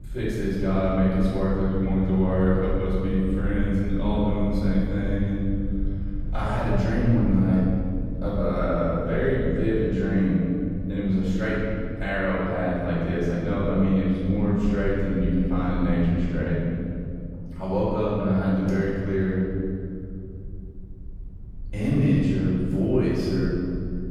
fix this god make this work like we wanted to work help us be friends and all doing the same thing and i had a dream one night of a very vivid dream and it was a straight arrow path like this like no i mean it was more straight than you can find in nature straight and i woke up and i had the very clear image or voice or